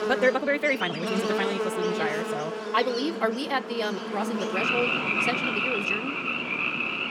but they're at Buckleberry Ferry finally, which means that they're finally close to leaving the yes. Shire. So, I believe, are we at the um crossing the threshold section of the hero's journey?